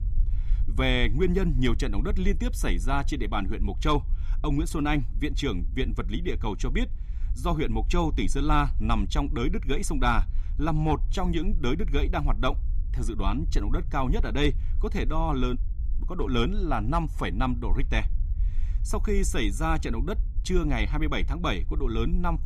Về nguyên nhân nhiều trận động đất liên tiếp xảy ra trên địa bàn huyện Mộc Châu, ông Nguyễn Xuân Anh, viện trưởng Viện Vật lý Địa cầu cho biết, do huyện Mộc Châu, tỉnh Sơn La nằm trong đới đứt gãy sông Đà, là một trong những đới đứt gãy đang hoạt động. Theo dự đoán, trận động đất cao nhất ở đây có thể đo lớn có độ lớn là 5,5 độ Richter. Sau khi xảy ra trận động đất trưa ngày 27 tháng 7 có độ lớn